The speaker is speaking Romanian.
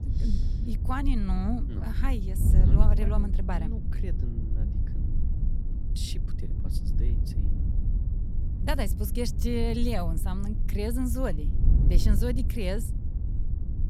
icoanii nu. nu, hai e să reluăm întrebarea nu cred în, adică, în ce putere poate să-ți dăi un... da, da. ai spus că ești leu, înseamnă crezi în zodi. deci în zodi crezi